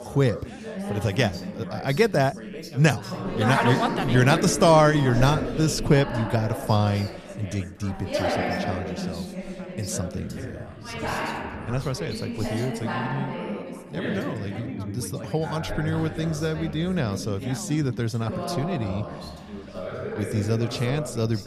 quip but it's like yeah i get that no you're no, not, I don't you're, want that. You're anymore. not the star. You're not this quip. You got to find and dig deep into yourself and challenge yourself in something new. So, and that's what I say. It's like with you. It's like you know, you never know. Like you, this, the whole entrepreneur with things that we do now. So, if yeah. you see that there's an opportunity with these other chants, other